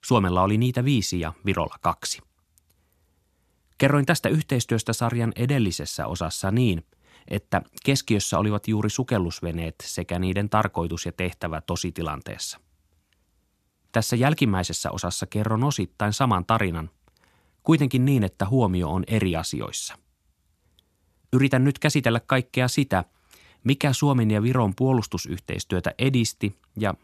Suomella oli niitä viisi ja Virolla kaksi. Kerroin tästä yhteistyöstä sarjan edellisessä osassa niin, että keskiössä olivat juuri sukellusveneet sekä niiden tarkoitus ja tehtävä tositilanteessa. Tässä jälkimmäisessä osassa kerron osittain saman tarinan, kuitenkin niin, että huomio on eri asioissa. Yritän nyt käsitellä kaikkea sitä, mikä Suomen ja Viron puolustusyhteistyötä edisti ja